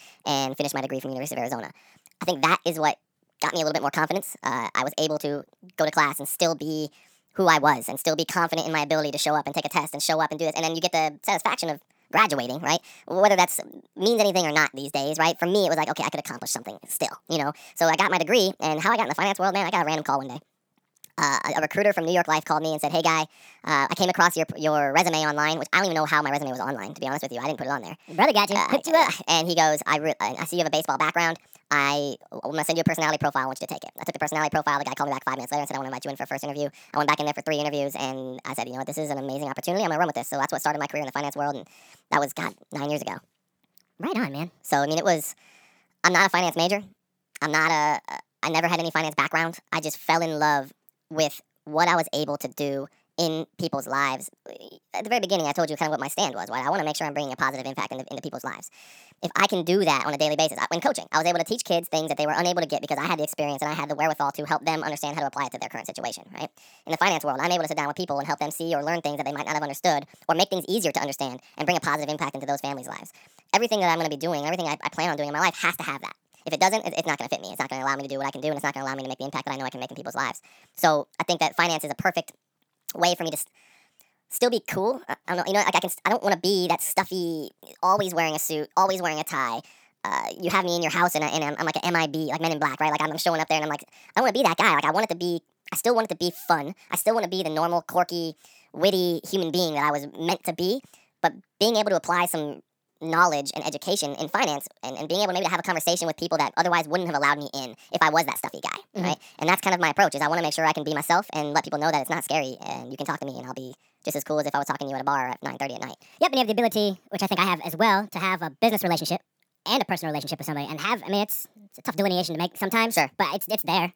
and finished my degree from University of Arizona I think that is what got me a little bit more confidence. Uh I was able to go to class and still be who I was and still be confident in my ability to show up and take a test and show up and do this and then you get the satisfaction of graduating, right? Whether that's means anything or not these days, right? For me it was like okay, I could accomplish something still, you know. So I got my degree and how I got in the finance world, man, I got a random call one day. Uh, a, a recruiter from New York Life called me and said, "Hey, guy, uh, I came across your your resume online, which I don't even know how my resume was online. To be honest with you, I didn't put it on there. Brother got you, uh, hooked you up." Uh, and he goes, "I re- I see you have a baseball background." I, I'm gonna send you a personality profile. I want you to take it. I took the personality profile. The guy called me back five minutes later and said, I wanna invite you in for a first interview. I went back in there for three interviews and I said, you know what? This is an amazing opportunity. I'm gonna run with this. So that's what started my career in the finance world. And that was, God, nine years ago. Right on, man. So, I mean, it was, I'm not a finance major, I'm not a, I never had any finance background. I just fell in love. With what I was able to do in people's lives, at the very beginning, I told you kind of what my stand was why I want to make sure I'm bringing a positive impact in the into people's lives. If I can do that on a daily basis when coaching, I was able to teach kids things that they were unable to get because I had the experience and I had the wherewithal to help them understand how to apply it to their current situation right. In the finance world, I'm able to sit down with people and help them see or learn things that they might not have understood or make things easier to understand and bring a positive impact into those families' lives. Everything that I'm going to be doing and everything I, I plan on doing in my life has to have that. If it doesn't, it's, it's not going to fit me. It's not going to allow me to do what I can do and it's not going to allow me to make the impact that I know I can make in people's lives. So I think that finance is a perfect way for me to. St- still be cool uh, i don't know you know like i can st- i don't want to be that stuffy always wearing a suit always wearing a tie uh you have me in your house and, I, and I'm, I'm like a mib like men in black right like i'm, I'm showing up there and i'm like i don't want to be that guy like i want it to be i still want it to be fun i still want to be the normal quirky witty human being that i was meant to be but being able to apply some knowledge and education in finance and, and being able to maybe to have a conversation with people that otherwise wouldn't have allowed me in if I was that stuffy guy. Mm-hmm. Right. And that's kind of my approach is I want to make sure I can be myself and let people know that it's not scary and you can talk to me and I'll be just as cool as if I was talking to you at a bar at nine thirty at night. Yep. And you have the ability, which I think I have as well, to have a business relationship and a personal relationship with somebody and have I mean it's it's a tough delineation to make sometimes. Sure. But it's it's there.